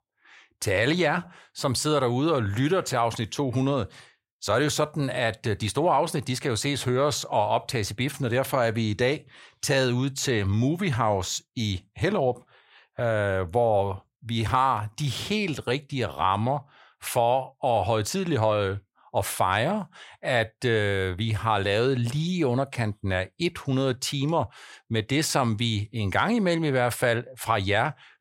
Til alle jer, som sidder derude og lytter til afsnit 200, så er det jo sådan, at de store afsnit, de skal jo ses, høres og optages i biffen, og derfor er vi i dag taget ud til moviehouse i Hellerup, hvor vi har de helt rigtige rammer for at højtidlig holde, holde og fejre, at vi har lavet lige underkanten af 100 timer med det, som vi en gang imellem i hvert fald fra jer